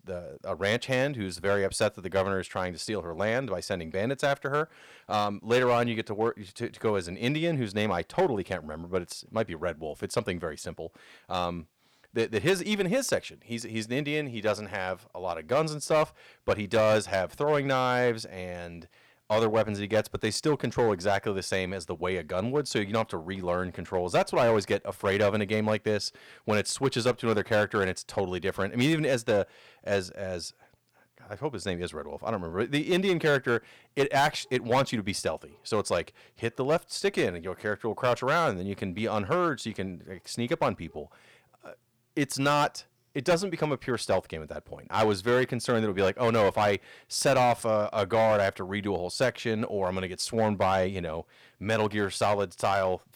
the, a ranch hand who's very upset that the governor is trying to steal her land by sending bandits after her. Um, later on, you get to work to, to go as an Indian whose name I totally can't remember, but it's, it might be Red Wolf. It's something very simple. Um, that his even his section. He's he's an Indian. He doesn't have a lot of guns and stuff, but he does have throwing knives and other weapons he gets but they still control exactly the same as the way a gun would so you don't have to relearn controls that's what i always get afraid of in a game like this when it switches up to another character and it's totally different i mean even as the as as God, i hope his name is red wolf i don't remember the indian character it acts it wants you to be stealthy so it's like hit the left stick in and your character will crouch around and then you can be unheard so you can like, sneak up on people uh, it's not it doesn't become a pure stealth game at that point. I was very concerned that it would be like, oh no, if I set off a, a guard, I have to redo a whole section, or I'm going to get swarmed by, you know, Metal Gear Solid style